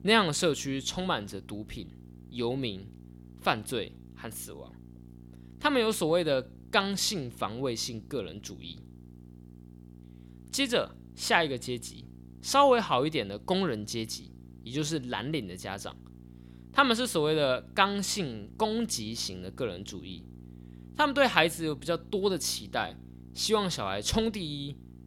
那样的社区充满着毒品、游民、犯罪和死亡。他们有所谓的刚性防卫性个人主义。接着下一个阶级，稍微好一点的工人阶级，也就是蓝领的家长。他们是所谓的刚性攻击型的个人主义，他们对孩子有比较多的期待，希望小孩冲第一